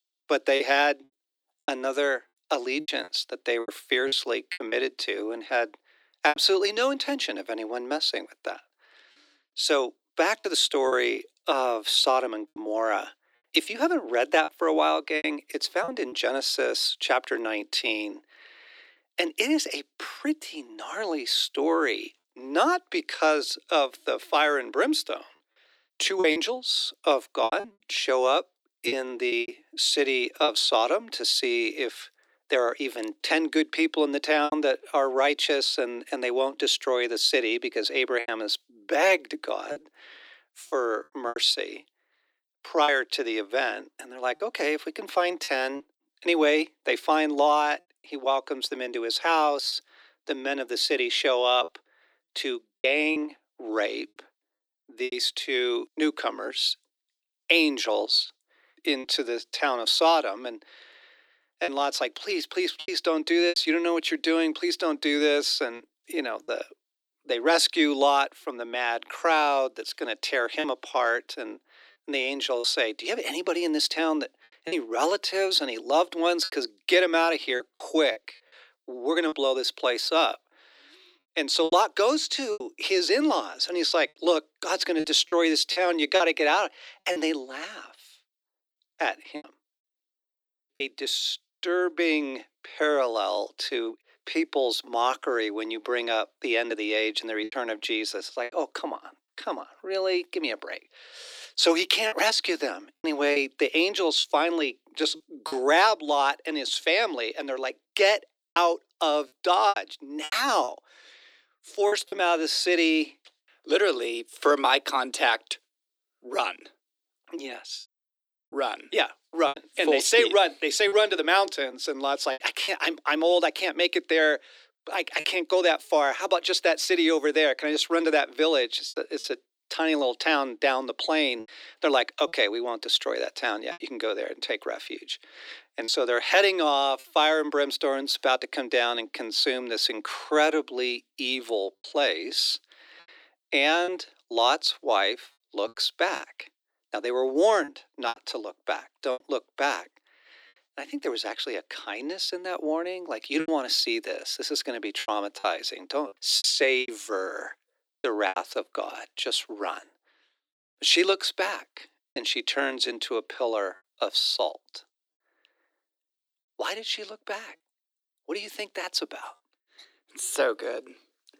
but they had another. Allegiance that they were fiercely committed to and had absolutely no intention of anyone messing with that. So, back to the story of Sodom and Gomorrah. If you haven't read that for a while, gang, it's found in Genesis chapter 19. And it is a pretty gnarly story, not because of the fire and brimstone. Two angels of God show up in the city of Sodom to see if there are even 10 good people in the town that are righteous and, and they won't destroy the city because abraham has begged god for mercy prior to the event and they're like okay if we can find 10 anyway they find lot he welcomes them into his house the men of the city show up to gang rape these two newcomers angels into the town of sodom and and lots like please please please don't do this you don't know what you're doing please don't do this and you know the they rescue Lot from the mad crowd that's going to tear him apart and, and the angels say do you have anybody in this town that any relatives any loved ones cuz get them out of here quick we're going to blow this place up and so Lot goes to his in-laws and he's like look god's going to destroy this town you got to get out and they laugh at him a dis Disturbing parallel to people's mockery when you bring up the end of the age and the return of Jesus. It's like, oh, come on, come on, really? Give me a break. So he can't rescue them. Anyway, the angels finally just grab Lot and his family and they're like, get out of Dodge now. Force them out of the city. Literally, for my contact, run. Yes run yeah run and they speed. say run they say run to the mountains and lot's like i can't i'm, I'm old i can't make it there I, I can't go that far how about just that city over there can i just run to that village it's a, it's a tiny little town down the plain they're like okay we won't destroy that town yet yeah, you can go there and take refuge and so they're heading off fire and brimstone about to come down and consume this incredibly evil place and lot's wife looks back now, they were warned not to look back. Don't look back. And I think there was actually a kindness in that warning. Like, you don't want to see this. This is going to be traumatizing. Don't savor the wrath of God. Just run. But she looks back and she turns into a pillar of salt. Why did she look back? What do you think that's about? It's so good.